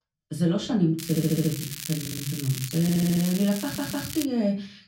זה לא שאני המצאתי את קטנטנות, זה אני לקחתי